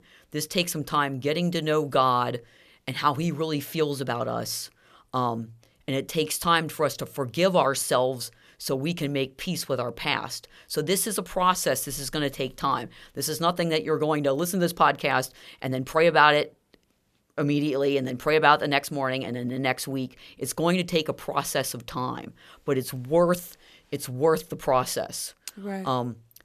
This takes some time getting to know God and how He really feels about us. Um, and it takes time for us to forgive ourselves. So we can make peace with our past. So this is a process. This is going to take time. This is nothing that you're going to listen to this podcast and then pray about it immediately and then pray about it the next morning and then the next week. It's going to take a process of time, but it's worth it's worth the process. Right. Um,